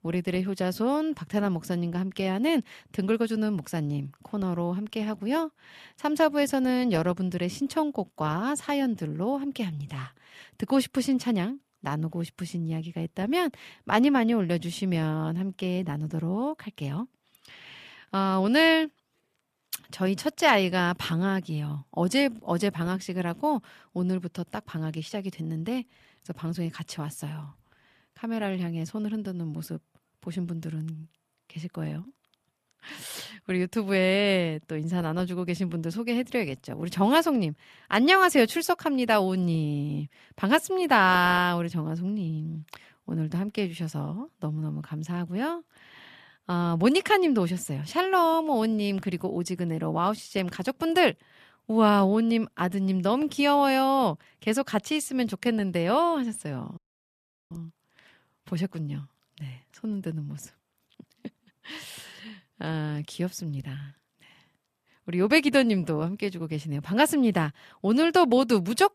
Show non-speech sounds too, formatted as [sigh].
우리들의 효자손 박태남 목사님과 함께하는 등 긁어주는 목사님 코너로 함께 하고요. 3, 4부에서는 여러분들의 신청곡과 사연들로 함께 합니다. 듣고 싶으신 찬양. 나누고 싶으신 이야기가 있다면 많이 많이 올려주시면 함께 나누도록 할게요. 어, 오늘 저희 첫째 아이가 방학이에요. 어제 어제 방학식을 하고 오늘부터 딱 방학이 시작이 됐는데 그래서 방송에 같이 왔어요. 카메라를 향해 손을 흔드는 모습 보신 분들은 계실 거예요. 우리 유튜브에 또 인사 나눠주고 계신 분들 소개해드려야겠죠. 우리 정하송님. 안녕하세요. 출석합니다. 오우님. 반갑습니다. 우리 정하송님. 오늘도 함께 해주셔서 너무너무 감사하고요. 아, 모니카 님도 오셨어요. 샬롬 오우님, 그리고 오지그네로 와우씨잼 가족분들. 우와, 오우님, 아드님. 너무 귀여워요. 계속 같이 있으면 좋겠는데요. 하셨어요. 보셨군요. 네. 손 흔드는 모습. [laughs] 아, 귀엽습니다. 우리 요배 기도님도 함께 해주고 계시네요. 반갑습니다. 오늘도 모두